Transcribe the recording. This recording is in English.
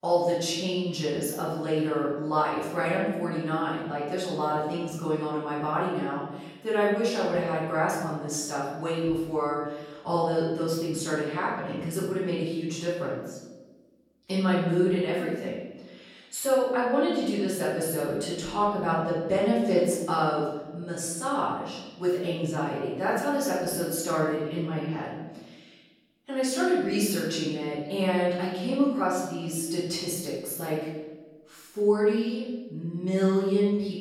all the changes of later life. Right? I'm 49, like, there's a lot of things going on in my body now that I wish I would have had a grasp on this stuff way before all the, those things started happening because it would have made a huge difference in my mood and everything. So, I wanted to do this episode to talk about the benefits of massage with anxiety. That's how this episode started in my head. And I started researching it and I came across these statistics like 40 million